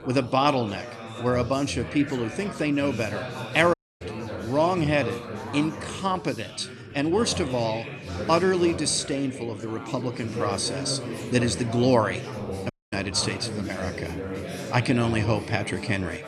with a bottleneck where a bunch of people who think they know better, arrogant, wrong-headed, incompetent, and worst of all, utterly disdainful of the republican process that is the glory of United States of America. I can only hope Patrick Henry